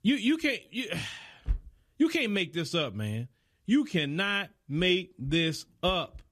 You you can't you you can't make this up, man. You cannot make this up.